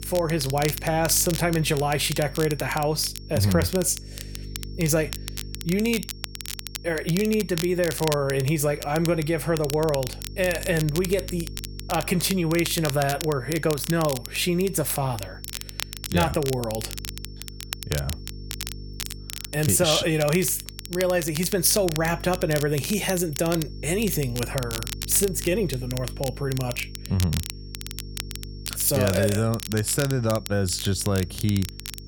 his wife passed sometime in July, she decorated the house as mm-hmm. Christmas. And he's like, you need, or you need to be there for her. And he's like, I'm going to give her the world. And, and we get the uh, continuation of that where it goes, no, she needs a father, yeah. not the world. Yeah. And he, so, she- you know, he's, realizing he's been so wrapped up in everything he hasn't done anything with her since getting to the north pole pretty much mm-hmm. so yeah they uh, don't they set it up as just like he